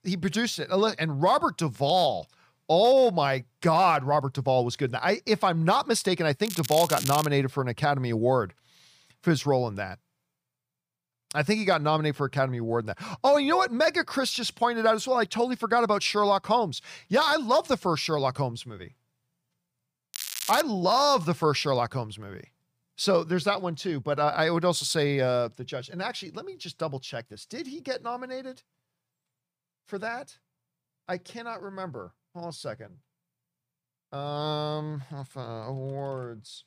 he produced it. And Robert Duvall. Oh my God, Robert Duvall was good. I if I'm not mistaken, I think Duvall got nominated for an Academy Award for his role in that. I think he got nominated for Academy Award in that. Oh, you know what? Mega Chris just pointed out as well. I totally forgot about Sherlock Holmes. Yeah, I love the first Sherlock Holmes movie. I love the first Sherlock Holmes movie. So there's that one too, but I would also say uh the judge. And actually, let me just double check this. Did he get nominated for that? I cannot remember. Hold on a second. Um awards.